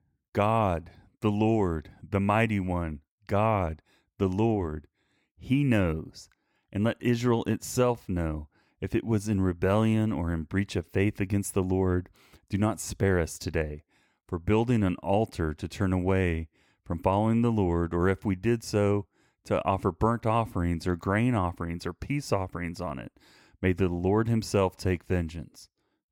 God, the Lord, the mighty one, God, the Lord, He knows. And let Israel itself know if it was in rebellion or in breach of faith against the Lord. Do not spare us today for building an altar to turn away from following the Lord, or if we did so, to offer burnt offerings or grain offerings or peace offerings on it. May the Lord Himself take vengeance.